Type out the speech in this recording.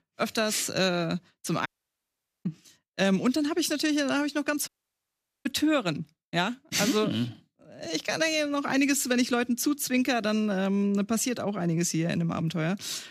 öfters äh, zum Hm. Ähm, und dann habe ich natürlich, da habe ich noch ganz Betören. Ja, also Ich kann da eben noch einiges, wenn ich Leuten zuzwinker, dann ähm, passiert auch einiges hier in dem Abenteuer.